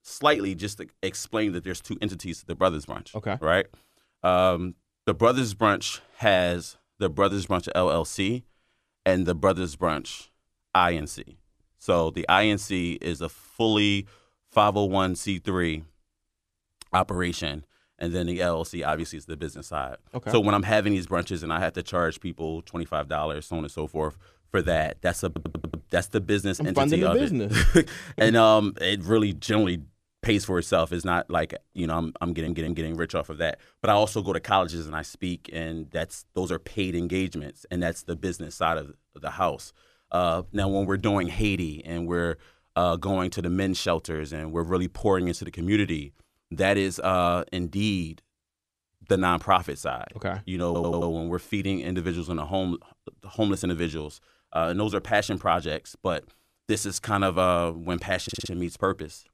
slightly just to explain that there's two entities to the brothers brunch okay right um, the brothers brunch has the brothers brunch llc and the brothers brunch inc so the INC is a fully five oh one C three operation and then the LLC obviously is the business side. Okay. So when I'm having these brunches and I have to charge people twenty five dollars, so on and so forth for that, that's a that's the business I'm entity funding the of business. it. and um it really generally pays for itself. It's not like, you know, I'm, I'm getting rich off of that. But I also go to colleges and I speak and that's those are paid engagements and that's the business side of the house. Uh now when we're doing Haiti and we're uh, going to the men's shelters and we're really pouring into the community that is uh indeed the nonprofit side okay you know when we're feeding individuals in home, the home homeless individuals uh, and those are passion projects but this is kind of uh when passion meets purpose